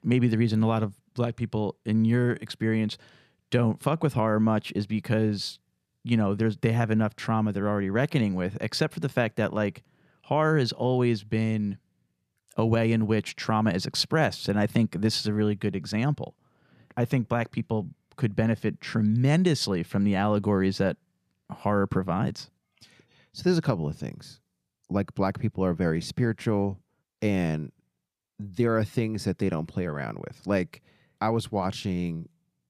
maybe the reason a lot of black people, in your experience, don't fuck with horror much is because, you know, there's they have enough trauma they're already reckoning with, except for the fact that like horror has always been a way in which trauma is expressed and i think this is a really good example i think black people could benefit tremendously from the allegories that horror provides so there's a couple of things like black people are very spiritual and there are things that they don't play around with like i was watching